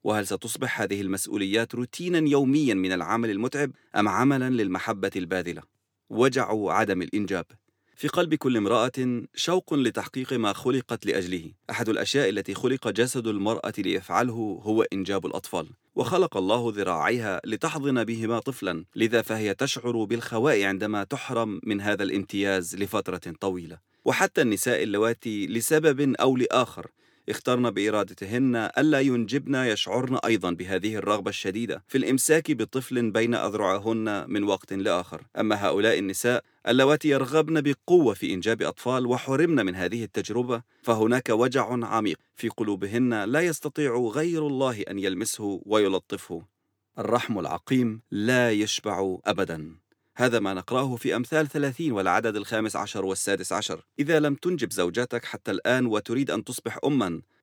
وهل ستصبح هذه المسؤوليات روتينا يوميا من العمل المتعب ام عملا للمحبه الباذله؟ وجع عدم الانجاب. في قلب كل امرأة شوق لتحقيق ما خلقت لأجله، أحد الأشياء التي خلق جسد المرأة ليفعله هو إنجاب الأطفال، وخلق الله ذراعيها لتحضن بهما طفلاً، لذا فهي تشعر بالخواء عندما تحرم من هذا الامتياز لفترة طويلة، وحتى النساء اللواتي لسبب أو لآخر اخترن بإرادتهن ألا ينجبن يشعرن أيضاً بهذه الرغبة الشديدة في الإمساك بطفل بين أذرعهن من وقت لآخر، أما هؤلاء النساء اللواتي يرغبن بقوة في إنجاب أطفال وحرمن من هذه التجربة فهناك وجع عميق في قلوبهن لا يستطيع غير الله أن يلمسه ويلطفه الرحم العقيم لا يشبع أبدا هذا ما نقرأه في أمثال ثلاثين والعدد الخامس عشر والسادس عشر إذا لم تنجب زوجاتك حتى الآن وتريد أن تصبح أما